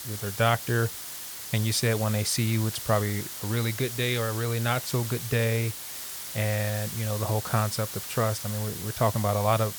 you're their doctor, and you said when they see you, it's probably a really good day or a really not so good day, and you know the whole concept of trust. I mean, we're we're talking about a lot of